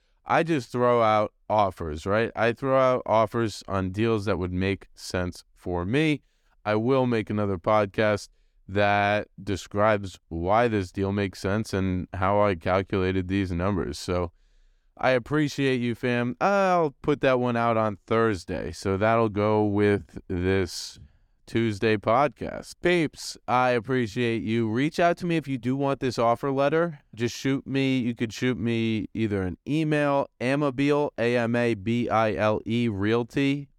I just throw out offers, right? I throw out offers on deals that would make sense for me. I will make another podcast that describes why this deal makes sense and how I calculated these numbers. So I appreciate you, fam. I'll put that one out on Thursday. So that'll go with this. Tuesday podcast. Peeps, I appreciate you. Reach out to me if you do want this offer letter. Just shoot me. You could shoot me either an email, amabile, A M A B I L E, Realty,